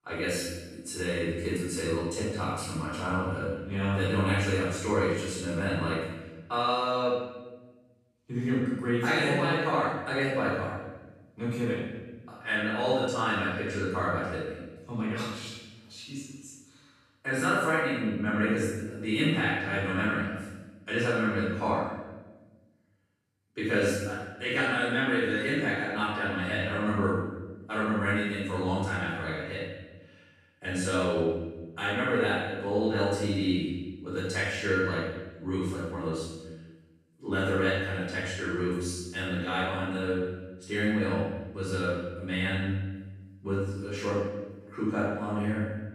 i guess today the kids would say little tiktoks from my childhood yeah. that don't actually have a story it's just an event like. Uh, you think of grades. I got hit by a car. I got hit by a car. No kidding. Uh, and all the time, I picture the car about to hit me. Oh my gosh, Jesus! And it's not a frightening memory because th- the impact I have no memory of. I just have a memory of the car because I, it got the memory of the impact got knocked out of my head. I don't remember. I don't remember anything for a long time after I got hit, and so I remember that a gold LTD with a textured like roof, like one of those. Leatherette kind of texture roofs, and the guy behind the steering wheel was a, a man with a short, crew cut blonde hair.